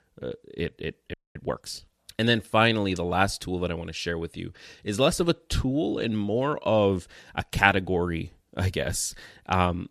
it, it, it works and then finally the last tool that i want to share with you is less of a tool and more of a category i guess um,